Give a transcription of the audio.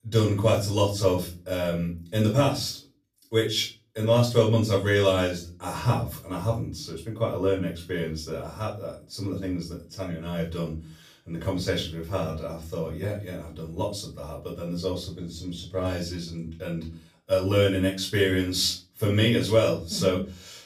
done quite a lot of um, in the past, which in the last 12 months i've realized i have and i haven't so it's been quite a learning experience that i have that some of the things that tanya and i have done and the conversations we've had i've thought yeah yeah and i've done lots of that but then there's also been some surprises and, and a learning experience for me as well mm-hmm. so